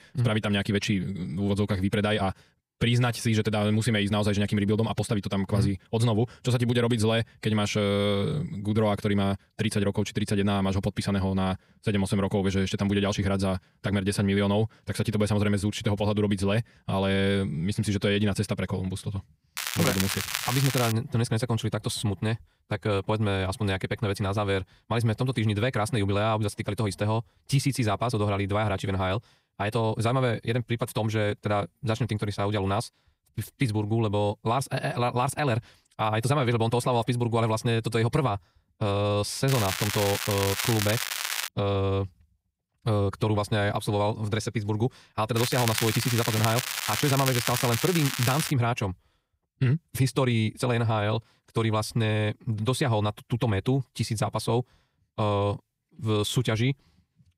spraviť tam nejaký väčší v úvodzovkách výpredaj a priznať si, že teda musíme ísť naozaj že nejakým rebuildom a postaviť to tam kvázi hmm. od znovu. Čo sa ti bude robiť zle, keď máš uh, Gudroa, ktorý má 30 rokov či 31 a máš ho podpísaného na 7-8 rokov, vieš, že ešte tam bude ďalších hrať za takmer 10 miliónov, tak sa ti to bude samozrejme z určitého pohľadu robiť zle, ale myslím si, že to je jediná cesta pre Columbus toto. Že budú musieť. Aby sme teda to dneska nesakončili takto smutne, tak povedzme aspoň nejaké pekné veci na záver. Mali sme v tomto týždni dve krásne jubileá, obidva sa týkali toho istého. Tisíci zápas odohrali dvaja hráči v NHL. A je to zaujímavé, jeden prípad v tom, že teda začnem tým, ktorý sa udial u nás v Pittsburghu, lebo Lars, eh, eh, Lars Eller. a je to zaujímavé, vieš? lebo on to oslavoval v Pittsburghu, ale vlastne toto je jeho prvá sezóna v tomto uh, klube, uh, uh, ktorú vlastne aj absolvoval v drese Pittsburghu, ale teda dosiahol na svoje tisíci zápasov NHL a čo je zaujímavé, že stal sa len prvým dánskym hráčom hmm? v histórii celej NHL, ktorý vlastne dosiahol na t- túto metu tisíc zápasov uh, v súťaži